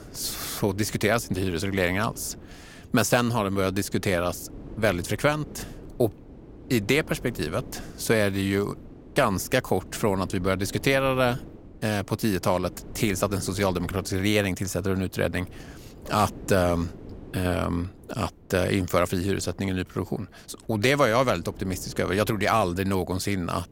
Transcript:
så diskuteras inte hyresreglering alls. Men sen har den börjat diskuteras väldigt frekvent och i det perspektivet så är det ju ganska kort från att vi började diskutera det eh, på 10-talet tills att en socialdemokratisk regering tillsätter en utredning att, eh, att införa frihyresättningen och i och Det var jag väldigt optimistisk över. Jag trodde aldrig någonsin